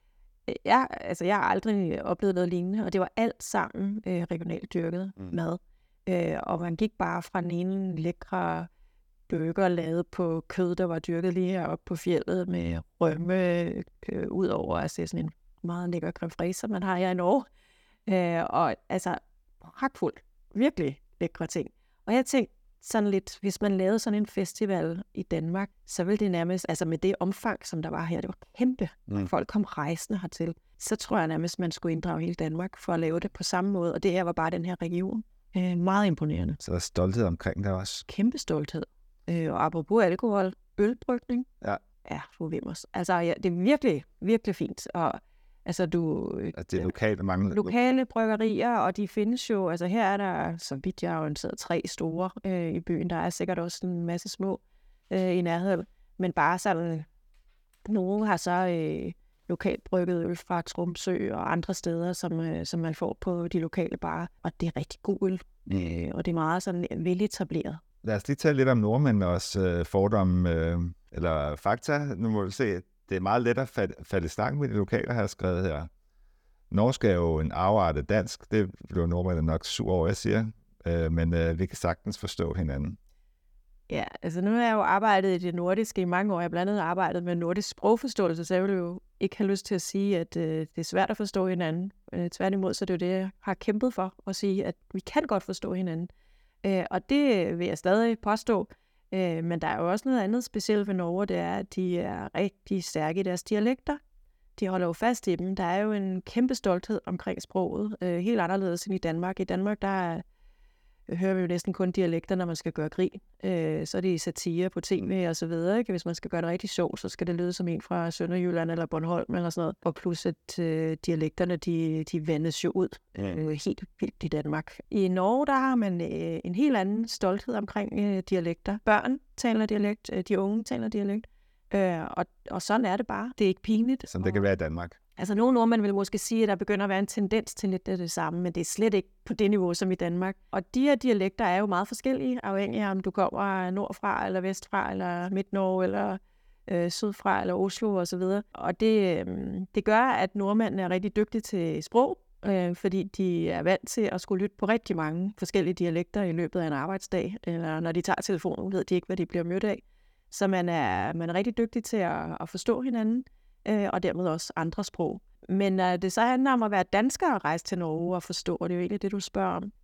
Ja, altså jeg har aldrig oplevet noget lignende, og det var alt sammen uh, regionalt dyrket mm. mad. Uh, og man gik bare fra den ene lækre burger, lavet på kød, der var dyrket lige op på fjellet, med rømme, uh, ud over at altså, se sådan en meget lækker krimfrise, som man har her i Norge. Uh, og altså, hakfuldt, virkelig ting. Og jeg tænkte, sådan lidt, hvis man lavede sådan en festival i Danmark, så ville det nærmest, altså med det omfang, som der var her, det var kæmpe, mm. folk kom rejsende til så tror jeg nærmest, man skulle inddrage hele Danmark for at lave det på samme måde, og det er var bare den her region. Øh, meget imponerende. Så der var stolthed omkring der også? Kæmpe stolthed. Øh, og apropos alkohol, ølbrygning. Ja. Ja, du Altså, ja, det er virkelig, virkelig fint, og Altså du... At det lokale mangler... Lokale bryggerier, og de findes jo... Altså her er der, som vidt de jeg har jo, sad, tre store øh, i byen. Der er sikkert også en masse små øh, i nærheden. Men bare sådan... Nogle har så øh, lokalt brygget øl fra Ølfragsrumsø og andre steder, som, øh, som man får på de lokale bare Og det er rigtig god cool. mm. øl. Øh, og det er meget sådan veletableret. Lad os lige tale lidt om nordmænd og også øh, fordom... Øh, eller fakta, nu må vi se... Det er meget let at falde i snak med de lokaler, jeg har skrevet her. Norsk er jo en af dansk. Det bliver normalt nok sur over, jeg siger. Men vi kan sagtens forstå hinanden. Ja, altså nu har jeg jo arbejdet i det nordiske i mange år. Jeg har blandt andet har arbejdet med nordisk sprogforståelse, så jeg ville jo ikke have lyst til at sige, at det er svært at forstå hinanden. Men tværtimod, så er det jo det, jeg har kæmpet for, at sige, at vi kan godt forstå hinanden. Og det vil jeg stadig påstå, men der er jo også noget andet specielt ved Norge, det er, at de er rigtig stærke i deres dialekter. De holder jo fast i dem. Der er jo en kæmpe stolthed omkring sproget. Helt anderledes end i Danmark. I Danmark, der er Hører vi jo næsten kun dialekter, når man skal gøre grin. Øh, så er det satire på TV og så videre. Ikke? Hvis man skal gøre det rigtig sjovt, så skal det lyde som en fra Sønderjylland eller Bornholm eller sådan noget. Og plus at øh, dialekterne, de, de vandes jo ud ja. helt, helt i Danmark. I Norge, der har man øh, en helt anden stolthed omkring øh, dialekter. Børn taler dialekt, øh, de unge taler dialekt. Øh, og, og sådan er det bare. Det er ikke pinligt. Som det og... kan være i Danmark. Altså, nogle nordmænd vil måske sige, at der begynder at være en tendens til lidt af det samme, men det er slet ikke på det niveau som i Danmark. Og de her dialekter er jo meget forskellige, afhængig af om du kommer nordfra, eller vestfra, eller nord eller øh, sydfra, eller Oslo osv. Og det, øh, det gør, at nordmændene er rigtig dygtige til sprog, øh, fordi de er vant til at skulle lytte på rigtig mange forskellige dialekter i løbet af en arbejdsdag, eller når de tager telefonen, ved de ikke, hvad de bliver mødt af. Så man er, man er rigtig dygtig til at, at forstå hinanden, og dermed også andre sprog. Men når uh, det så handler om at være dansker og rejse til Norge og forstå, og det er jo egentlig det, du spørger om,